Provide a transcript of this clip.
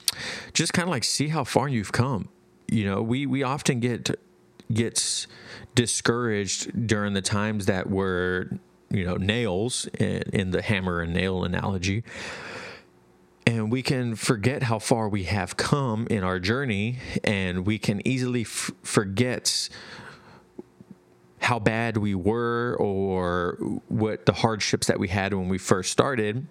just kind of like see how far you've come you know we, we often get gets discouraged during the times that were you know nails in, in the hammer and nail analogy. And we can forget how far we have come in our journey, and we can easily f- forget how bad we were or what the hardships that we had when we first started.